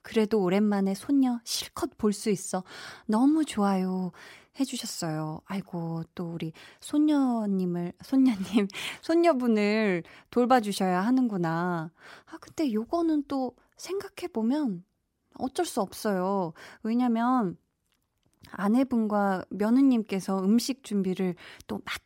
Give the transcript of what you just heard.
그래도 오랜만에 손녀 실컷 볼수 있어 너무 좋아요. 해주셨어요. 아이고 또 우리 손녀님을 손녀님 손녀분을 돌봐주셔야 하는구나. 아 근데 요거는 또 생각해 보면 어쩔 수 없어요. 왜냐면 아내분과 며느님께서 음식 준비를 또